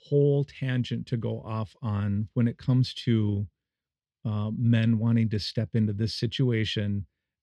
whole tangent to go off on when it comes to uh, men wanting to step into this situation.